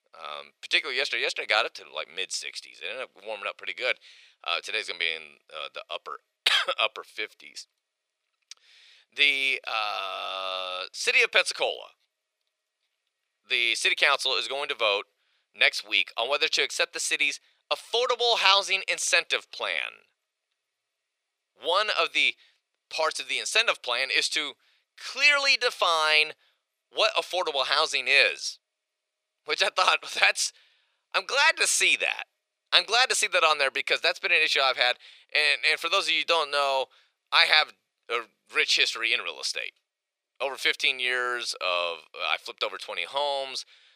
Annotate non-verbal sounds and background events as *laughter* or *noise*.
Um, particularly yesterday. Yesterday got it to like mid 60s. It ended up warming up pretty good. Uh, today's going to be in uh, the upper *coughs* upper 50s. The uh, city of Pensacola, the city council is going to vote next week on whether to accept the city's affordable housing incentive plan one of the parts of the incentive plan is to clearly define what affordable housing is which i thought that's i'm glad to see that i'm glad to see that on there because that's been an issue i've had and and for those of you who don't know i have a rich history in real estate over 15 years of i flipped over 20 homes